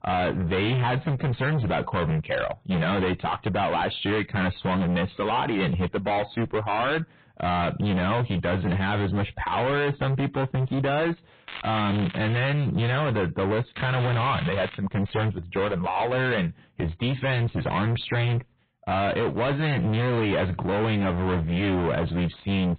Uh, they had some concerns about Corbin Carroll. You know, they talked about last year he kind of swung and missed a lot, he didn't hit the ball super hard. Uh, you know, he doesn't have as much power as some people think he does. Um, and then, you know, the, the list kind of went on. They had some concerns with Jordan Lawler and his defense, his arm strength. Uh, it wasn't nearly as glowing of a review as we've seen